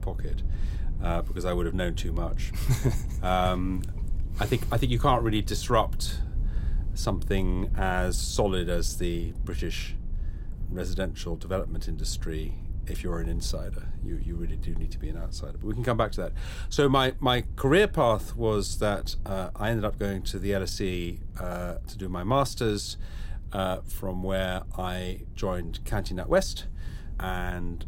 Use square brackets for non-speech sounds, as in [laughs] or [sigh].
Pocket uh, because I would have known too much. [laughs] um, I, think, I think you can't really disrupt something as solid as the British residential development industry. If you're an insider, you, you really do need to be an outsider. But we can come back to that. So my, my career path was that uh, I ended up going to the LSE uh, to do my masters, uh, from where I joined Cantinat West, and